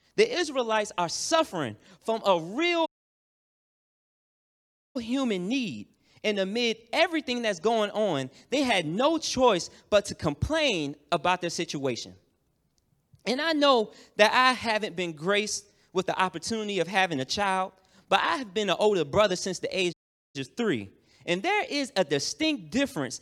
The Israelites are suffering from a real human need, and amid everything that's going on, they had no choice but to complain about their situation. And I know that I haven't been graced with the opportunity of having a child. But I have been an older brother since the age of three. And there is a distinct difference